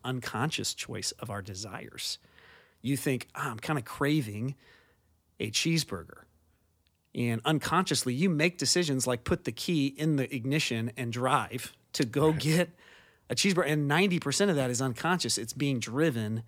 unconscious choice of our desires. You think oh, I'm kind of craving a cheeseburger, and unconsciously you make decisions like put the key in the ignition and drive to go yes. get. A cheeseburger and 90% of that is unconscious. It's being driven